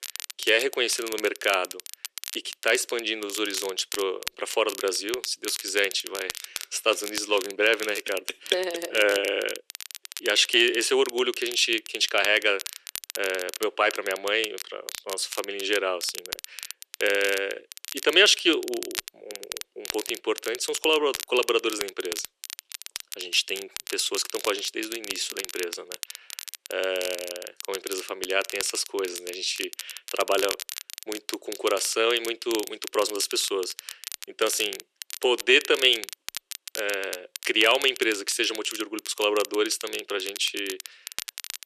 que é reconhecida no mercado. E que está expandindo os horizontes para fora do Brasil. Se Deus quiser, a gente vai aos Estados Unidos logo em breve, né, Ricardo? é, e acho que esse é o orgulho que a gente, que a gente carrega é, para o meu pai, para minha mãe, para a nossa família em geral. Assim, né? é, e também acho que o, um, um ponto importante são os colaboradores da empresa. A gente tem pessoas que estão com a gente desde o início da empresa. Né? É, como empresa familiar, tem essas coisas. né? A gente trabalha. Muito com coração e muito, muito próximo das pessoas. Então, assim, poder também é, criar uma empresa que seja motivo de orgulho para os colaboradores também, para a gente,